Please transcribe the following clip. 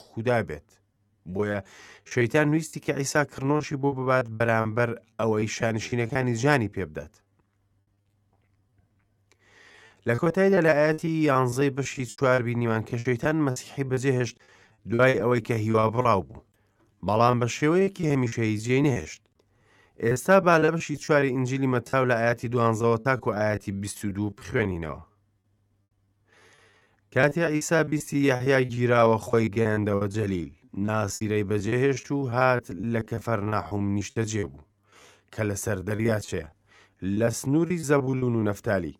خدا بێت. بۆیە شەەیتان نویستی کەئیسا کڕنۆشی بۆ ببات بەرامبەر ئەوەی شاننشینەکانی ژانی پێ بدات لە کۆتایدالایەتی یانزەی بەشیت چوار بینیوان کە شەیتان مەسیحی بەجێ هێشت دوای ئەوەی کە هیوا بڕاو بوو بەڵام بە شێوەیەکی هەمیشەی جەی هێشت ئێستا باە بەشیت چواری ینجلی مەتاو لە ئایای دوانزەوە تا کۆ ئایاتی 22 بخوێنینەوە. لااتیا ئییسبیستی یاهییا گیراوە خۆی گەندەوە جەلیل ناسیرەی بەجێهشت و هات لە کەفەر نحوم نیشتەجێبوو کە لەسەر دەریا چێ، لە سنووری زەبون و نفتای